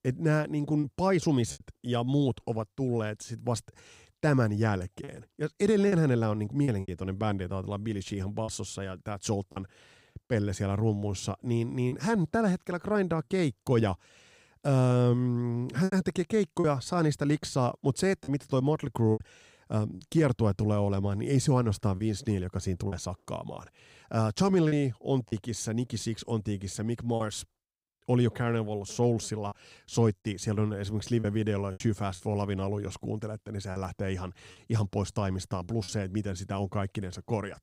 Että nämä niin paisumiset ja muut ovat tulleet sitten vasta tämän jälkeen. Ja edelleen hänellä on niin mielenkiintoinen bändi, että Billy Sheehan bassossa ja tämä Zoltan pelle siellä rummussa, niin, niin, hän tällä hetkellä grindaa keikkoja. Öm, hän, hän, tekee keikkoja, saa niistä liksaa, mutta se, että mitä toi Motley Crue kiertoa tulee olemaan, niin ei se ole ainoastaan Vince Neil, joka siinä tulee sakkaamaan. Äh, Tommy Lee on tiikissä, Nikki Six on tiikissä, Mick Mars oli jo Carnival Soulsilla, soitti, siellä on esimerkiksi live-videolla Too Fast for lavin alun, jos kuuntelette, niin sehän lähtee ihan, ihan pois taimistaan, plus se, että miten sitä on kaikkinensa